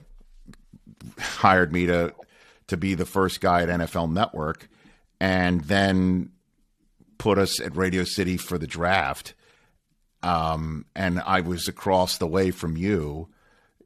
hired me to to be the first guy at nfl network and then put us at radio city for the draft um and i was across the way from you